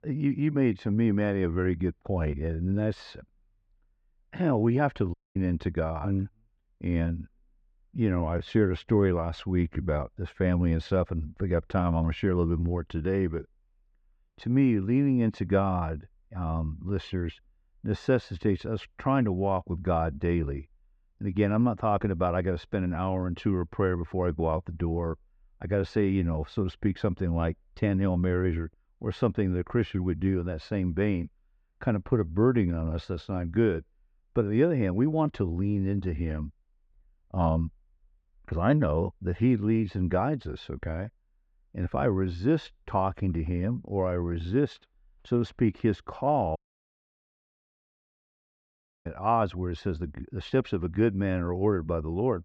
you, you made to me, Manny, a very good point, and that's you know, we have to lean into God. And you know, I shared a story last week about this family and stuff. And if we got time, I'm gonna share a little bit more today. But to me, leaning into God, um, listeners. Necessitates us trying to walk with God daily. And again, I'm not talking about I got to spend an hour and two of prayer before I go out the door. I got to say, you know, so to speak, something like 10 Hail Marys or, or something that a Christian would do in that same vein, kind of put a burden on us. That's not good. But on the other hand, we want to lean into Him um, because I know that He leads and guides us, okay? And if I resist talking to Him or I resist, so to speak, His call, at odds where it says the, the steps of a good man are ordered by the Lord.